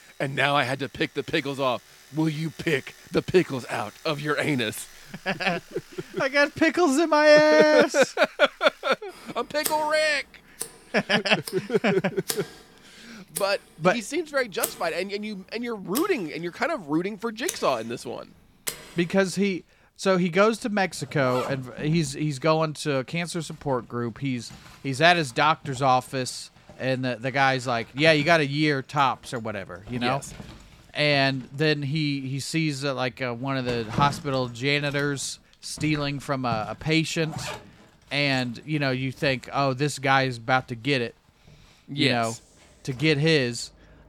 And now I had to pick the pickles off. Will you pick the pickles out of your anus? I got pickles in my ass. A <I'm> pickle rick. but, but he seems very justified. And, and you and you're rooting and you're kind of rooting for jigsaw in this one. Because he so he goes to Mexico and he's he's going to a cancer support group. He's he's at his doctor's office. And the, the guy's like, Yeah, you got a year tops or whatever, you know? Yes. And then he he sees uh, like uh, one of the hospital janitors stealing from a, a patient. And, you know, you think, Oh, this guy's about to get it, yes. you know, to get his.